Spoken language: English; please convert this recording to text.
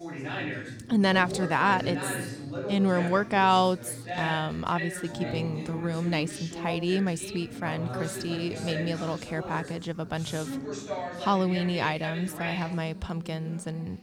and then after that, it's in room workouts, um, obviously, keeping the room nice and tidy. My sweet friend, Christy, made me a little care package of a bunch of. Halloweeny items, so I have my pumpkins and